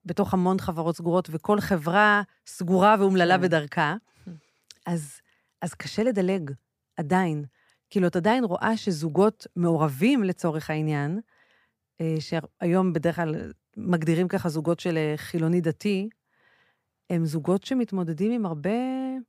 בתוך המון חברות סגורות, וכל חברה סגורה ואומללה בדרכה, אז, אז קשה לדלג, עדיין. כאילו, את עדיין רואה שזוגות מעורבים לצורך העניין, שהיום בדרך כלל מגדירים ככה זוגות של חילוני דתי, הם זוגות שמתמודדים עם הרבה...